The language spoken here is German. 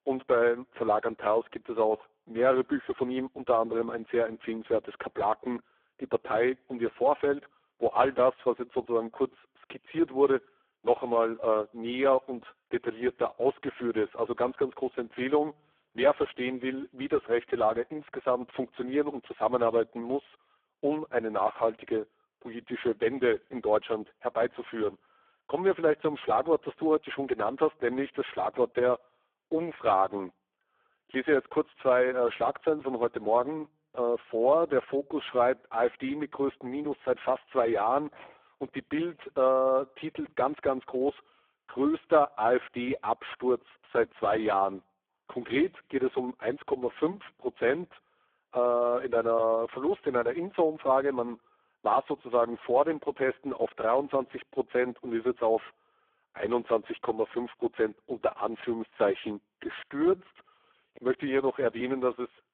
Und bei Verlag Antaus gibt es auch mehrere Bücher von ihm, unter anderem ein sehr empfehlenswertes Kaplaken Die Partei und ihr Vorfeld, wo all das, was jetzt sozusagen kurz skizziert wurde, noch einmal äh, näher und detaillierter ausgeführt ist. Also ganz, ganz große Empfehlung, wer verstehen will, wie das rechte Lager insgesamt funktionieren und zusammenarbeiten muss, um eine nachhaltige politische Wende in Deutschland herbeizuführen. Kommen wir vielleicht zum Schlagwort, das du heute schon genannt hast, nämlich das Schlagwort der... Umfragen. Ich lese jetzt kurz zwei äh, Schlagzeilen von heute Morgen äh, vor. Der Fokus schreibt AfD mit größten Minus seit fast zwei Jahren. Und die Bild äh, titelt ganz, ganz groß: größter AfD-Absturz seit zwei Jahren. Konkret geht es um 1,5% Prozent, äh, in einer Verlust in einer Inzo-Umfrage. Man war sozusagen vor den Protesten auf 23% Prozent und ist jetzt auf 21,5 Prozent unter Anführungszeichen gestürzt. Ich möchte hier noch erwähnen, dass es